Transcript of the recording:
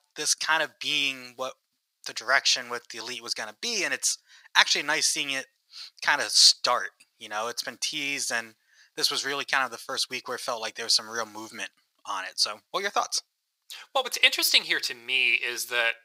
this kind of being what the direction with the elite was going to be and it's actually nice seeing it kind of start you know it's been teased and this was really kind of the first week where it felt like there was some real movement on it so what are your thoughts well what's interesting here to me is that